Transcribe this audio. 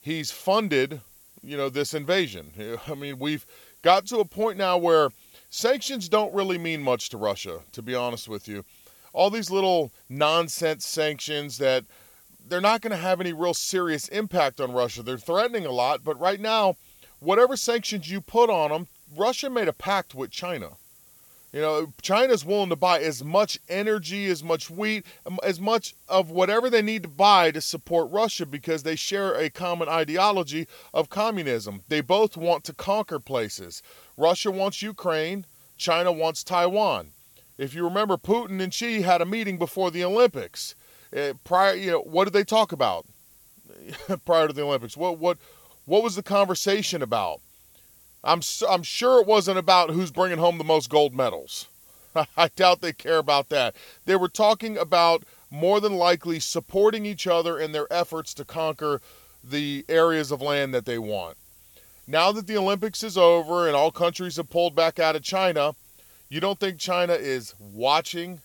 he's funded you know, this invasion. I mean, we've got to a point now where sanctions don't really mean much to Russia, to be honest with you. All these little nonsense sanctions that they're not going to have any real serious impact on Russia, they're threatening a lot. But right now, whatever sanctions you put on them, Russia made a pact with China. You know, China's willing to buy as much energy, as much wheat, as much of whatever they need to buy to support Russia because they share a common ideology of communism. They both want to conquer places. Russia wants Ukraine. China wants Taiwan. If you remember, Putin and Xi had a meeting before the Olympics. It, prior, you know, what did they talk about prior to the Olympics? What, what, what was the conversation about? I'm, I'm sure it wasn't about who's bringing home the most gold medals. I doubt they care about that. They were talking about more than likely supporting each other in their efforts to conquer the areas of land that they want. Now that the Olympics is over and all countries have pulled back out of China, you don't think China is watching